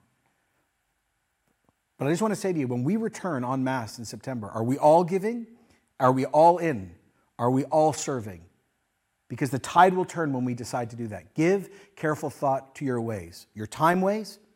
But I just want to say to you, when we return on mass in September, are we all giving? Are we all in? Are we all serving? Because the tide will turn when we decide to do that. Give careful thought to your ways, your time ways,